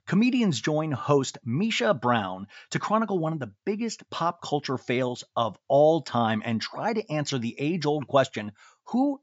comedians join host Misha Brown to chronicle one of the biggest pop culture fails of all time and try to answer the age old question who